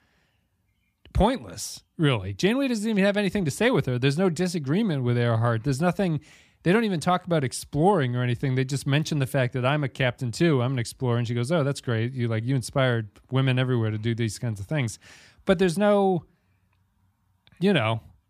pointless, really. Janeway doesn't even have anything to say with her. There's no disagreement with Earhart. There's nothing. They don't even talk about exploring or anything. They just mention the fact that I'm a captain too. I'm an explorer, and she goes, oh, that's great. You like you inspired women everywhere to do these kinds of things, but there's no, you know.